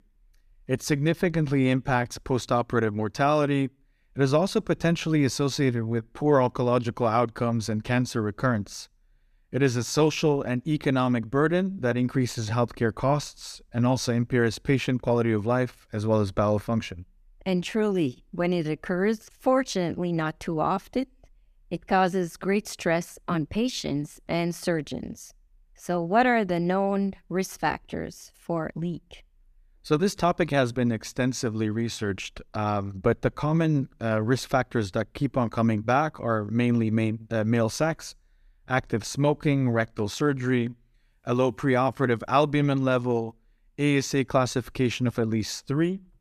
It significantly impacts postoperative mortality. It is also potentially associated with poor oncological outcomes and cancer recurrence. It is a social and economic burden that increases healthcare costs and also impairs patient quality of life as well as bowel function. And truly, when it occurs, fortunately not too often, it causes great stress on patients and surgeons. So, what are the known risk factors for leak? So this topic has been extensively researched, um, but the common uh, risk factors that keep on coming back are mainly main, uh, male sex, active smoking, rectal surgery, a low preoperative albumin level, ASA classification of at least three,